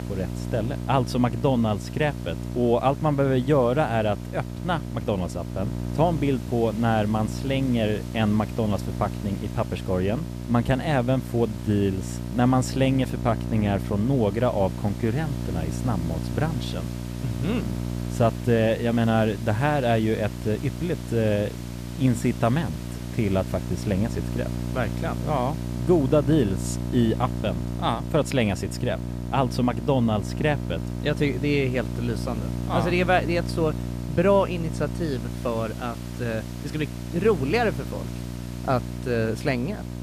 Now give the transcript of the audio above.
på rätt ställe. Alltså McDonalds skräpet och allt man behöver göra är att öppna McDonalds appen. Ta en bild på när man slänger en McDonalds förpackning i papperskorgen. Man kan även få deals när man slänger förpackningar från några av konkurrenterna i snabbmatsbranschen. Mm-hmm. Så att jag menar, det här är ju ett ypperligt incitament till att faktiskt slänga sitt skräp. Verkligen. ja. Goda deals i appen ja. för att slänga sitt skräp. Alltså McDonalds skräpet. Jag tycker det är helt lysande. Ja. Alltså det är ett så bra initiativ för att eh, det ska bli roligare för folk att eh, slänga.